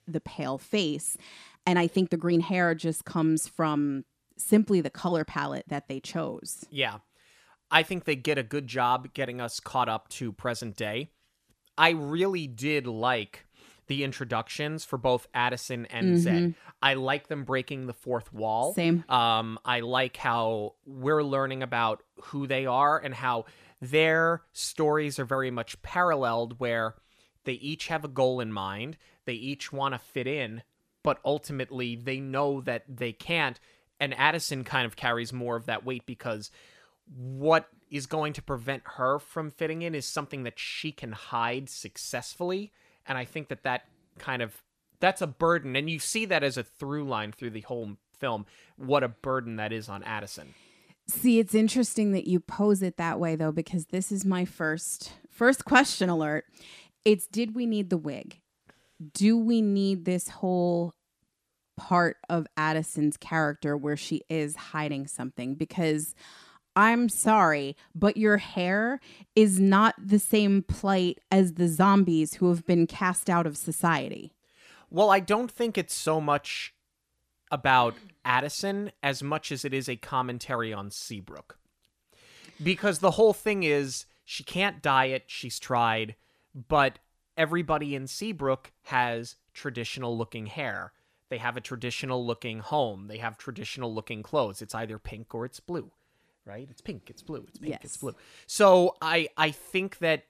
the pale face. And I think the green hair just comes from simply the color palette that they chose. Yeah, I think they get a good job getting us caught up to present day. I really did like the introductions for both Addison and mm-hmm. Zed. I like them breaking the fourth wall. Same. Um, I like how we're learning about who they are and how their stories are very much paralleled where they each have a goal in mind, they each want to fit in, but ultimately they know that they can't and Addison kind of carries more of that weight because what is going to prevent her from fitting in is something that she can hide successfully and i think that that kind of that's a burden and you see that as a through line through the whole film what a burden that is on Addison See, it's interesting that you pose it that way though because this is my first first question alert. It's did we need the wig? Do we need this whole part of Addison's character where she is hiding something because I'm sorry, but your hair is not the same plight as the zombies who have been cast out of society. Well, I don't think it's so much about addison as much as it is a commentary on seabrook because the whole thing is she can't dye it she's tried but everybody in seabrook has traditional looking hair they have a traditional looking home they have traditional looking clothes it's either pink or it's blue right it's pink it's blue it's pink yes. it's blue so i i think that